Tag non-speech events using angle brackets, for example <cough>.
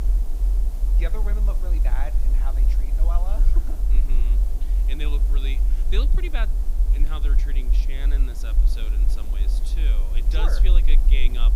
the other women look really bad in how they treat Noella. <laughs> mm-hmm. And they look really, they look pretty bad in how they're treating Shannon this episode in some ways too. It does sure. feel like a gang